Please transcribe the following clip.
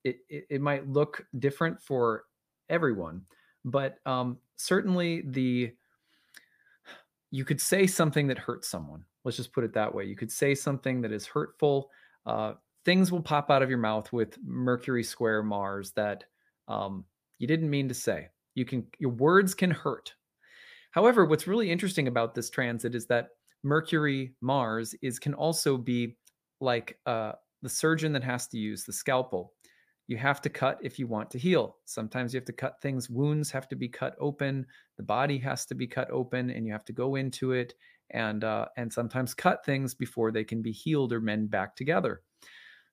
it it, it might look different for everyone, but um certainly the you could say something that hurts someone let's just put it that way you could say something that is hurtful uh, things will pop out of your mouth with mercury square mars that um, you didn't mean to say you can your words can hurt however what's really interesting about this transit is that mercury mars is can also be like uh, the surgeon that has to use the scalpel you have to cut if you want to heal. Sometimes you have to cut things, wounds have to be cut open, the body has to be cut open, and you have to go into it and uh, and sometimes cut things before they can be healed or mend back together.